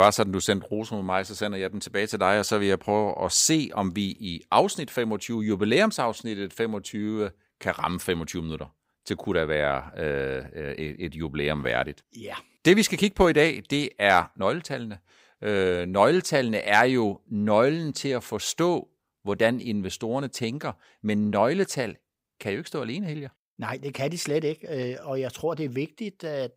sådan, du sendte rosen på mig, så sender jeg den tilbage til dig, og så vil jeg prøve at se, om vi i afsnit 25, jubilæumsafsnittet 25 kan ramme 25 minutter. Det kunne da være øh, et jubilæum værdigt. Ja. Yeah. Det vi skal kigge på i dag, det er nøgletallene. Øh, nøgletallene er jo nøglen til at forstå, hvordan investorerne tænker. Men nøgletal kan jo ikke stå alene hele Nej, det kan de slet ikke. Og jeg tror, det er vigtigt, at